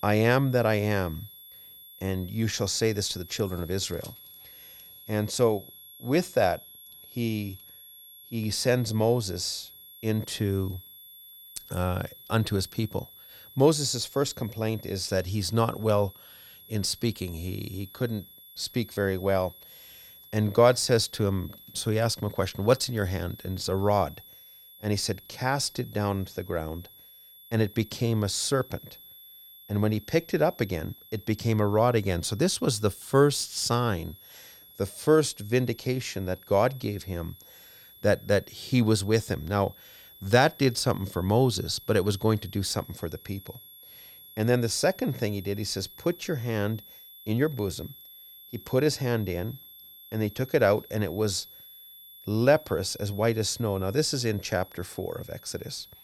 I am that I am, and you shall say this to the children of Israel. And so with that. He, he sends Moses into, uh, unto his people. Moses' first complaint is that he's not well in speaking. He, he couldn't speak very well. And God says to him, So he asked him a question, What's in your hand? And it's a rod. And he said, Cast it down to the ground, and it became a serpent. And when he picked it up again, it became a rod again. So this was the first sign. The first vindication that God gave him that, that he was with him. Now, that did something for Moses, but it was going to do something for the people. And then the second thing he did, he says, Put your hand in your bosom. He put his hand in, and they took it out, and it was leprous, as white as snow. Now, this is in chapter 4 of Exodus.